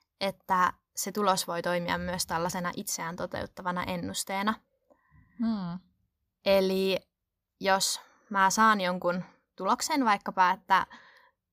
että se tulos voi toimia myös tällaisena itseään toteuttavana ennusteena. Mm. Eli jos mä saan jonkun tuloksen vaikkapa, että